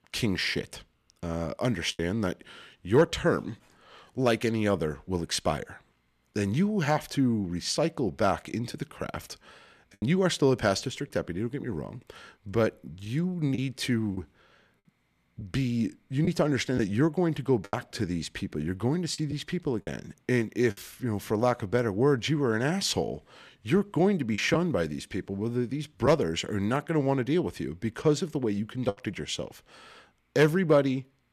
king shit. Uh, understand that your term, like any other, will expire then you have to recycle back into the craft and you are still a past district deputy don't get me wrong but you need to be you need to understand that you're going to go back to these people you're going to see these people again and if you know for lack of better words you were an asshole you're going to be shunned by these people whether well, these brothers are not going to want to deal with you because of the way you conducted yourself everybody